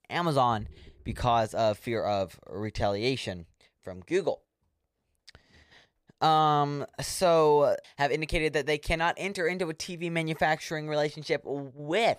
amazon because of fear of retaliation from google um, so have indicated that they cannot enter into a tv manufacturing relationship